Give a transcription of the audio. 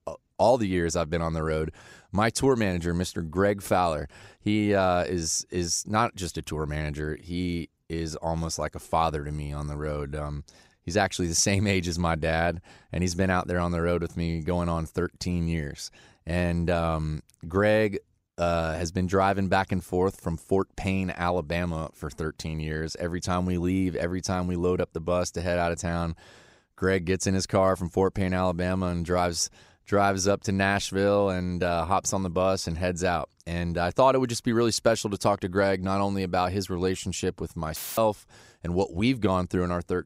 all the years I've been on the road. My tour manager, Mr. Greg Fowler. He uh, is is not just a tour manager. He is almost like a father to me on the road. Um, he's actually the same age as my dad, and he's been out there on the road with me going on 13 years. And um, Greg. Uh, has been driving back and forth from fort payne alabama for 13 years every time we leave every time we load up the bus to head out of town greg gets in his car from fort payne alabama and drives drives up to nashville and uh, hops on the bus and heads out and i thought it would just be really special to talk to greg not only about his relationship with myself and what we've gone through in our